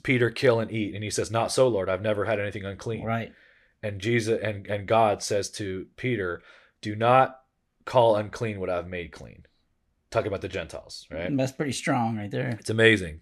"Peter, kill and eat." And he says, "Not so, Lord. I've never had anything unclean." Right. And Jesus and, and God says to Peter, "Do not." Call unclean what I've made clean. Talking about the Gentiles, right? And that's pretty strong right there. It's amazing.